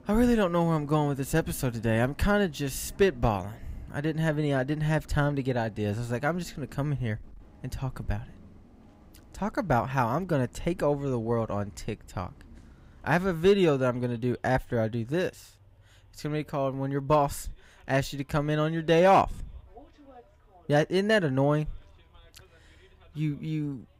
i really don't know where i'm going with this episode today i'm kind of just spitballing i didn't have any i didn't have time to get ideas i was like i'm just going to come in here and talk about it talk about how i'm going to take over the world on tiktok i have a video that i'm going to do after i do this it's going to be called when your boss asks you to come in on your day off yeah isn't that annoying you you